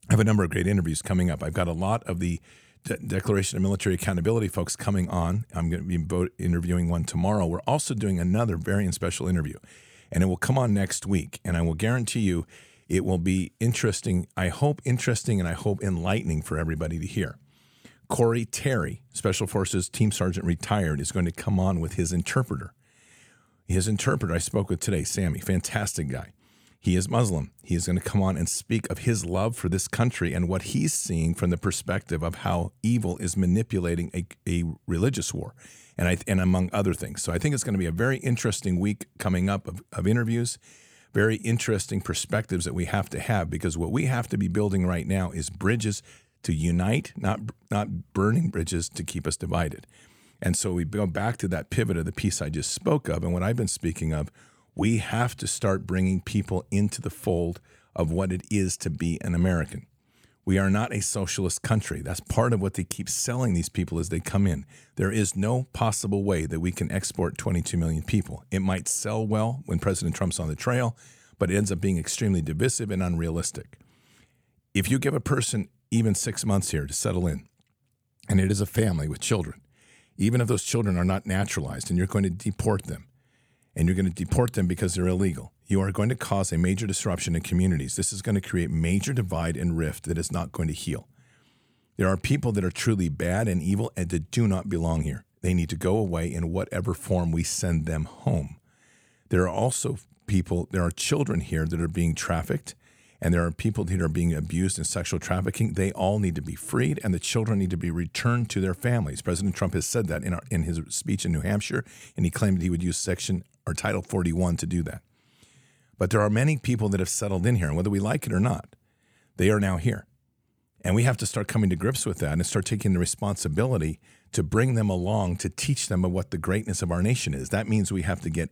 have a number of great interviews coming up. I've got a lot of the De- Declaration of Military Accountability folks coming on. I'm going to be interviewing one tomorrow. We're also doing another very special interview and it will come on next week and I will guarantee you it will be interesting. I hope interesting and I hope enlightening for everybody to hear. Corey Terry, Special Forces Team Sergeant retired is going to come on with his interpreter. His interpreter. I spoke with today Sammy, fantastic guy. He is Muslim. He is going to come on and speak of his love for this country and what he's seeing from the perspective of how evil is manipulating a, a religious war, and I, and among other things. So, I think it's going to be a very interesting week coming up of, of interviews, very interesting perspectives that we have to have because what we have to be building right now is bridges to unite, not, not burning bridges to keep us divided. And so, we go back to that pivot of the piece I just spoke of and what I've been speaking of. We have to start bringing people into the fold of what it is to be an American. We are not a socialist country. That's part of what they keep selling these people as they come in. There is no possible way that we can export 22 million people. It might sell well when President Trump's on the trail, but it ends up being extremely divisive and unrealistic. If you give a person even six months here to settle in, and it is a family with children, even if those children are not naturalized and you're going to deport them, and you're going to deport them because they're illegal. You are going to cause a major disruption in communities. This is going to create major divide and rift that is not going to heal. There are people that are truly bad and evil and that do not belong here. They need to go away in whatever form we send them home. There are also people, there are children here that are being trafficked and there are people that are being abused in sexual trafficking. they all need to be freed and the children need to be returned to their families. president trump has said that in, our, in his speech in new hampshire, and he claimed he would use section or title 41 to do that. but there are many people that have settled in here, and whether we like it or not, they are now here. and we have to start coming to grips with that and start taking the responsibility to bring them along to teach them about what the greatness of our nation is. that means we have to get